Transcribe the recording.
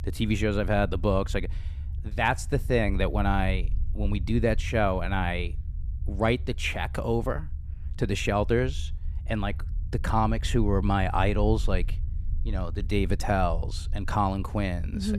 the TV shows I've had, the books, like that's the thing that when I when we do that show and I write the check over to the shelters and like the comics who were my idols, like you know the Dave tells and Colin Quinn's